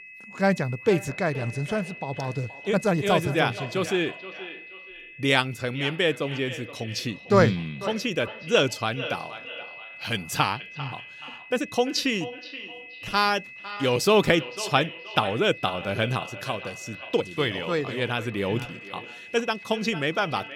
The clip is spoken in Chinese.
刚才讲的被子盖两层，虽然是薄薄的，那自然也造成这,這样，就是两层棉被的中间是空气，对、嗯，空气的热传导很差，嗯，好，但是空气它有时候可以传导热导的很好，是靠的是对流對,流对流，因为它是流体，好，但是当空气没办法